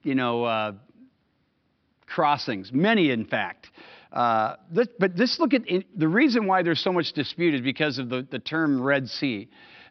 you know, uh, crossings, many in fact. Uh, this, but this look at, in, the reason why there's so much dispute is because of the, the term Red Sea.